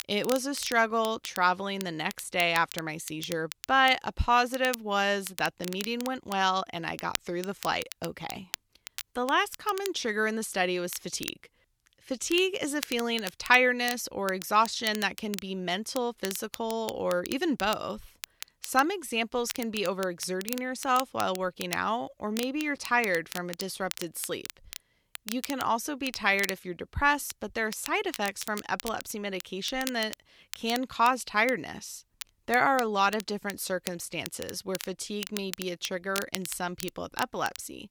It was a struggle traveling the next day after my seizure, but a positive was that the meeting went well and I got through the flight okay. The last common trigger in the study was fatigue. Fatigue is a feeling of tiredness or exhaustion that can be mental, physical, or even both. Some examples can be overexerting yourself while working out, or maybe you're tired from a disrupted sleep. You can also be tired if you're depressed, but there are side effects from epilepsy medication that can cause tiredness. There are a lot of different circumstances where fatigue may be a trigger in some people with epilepsy.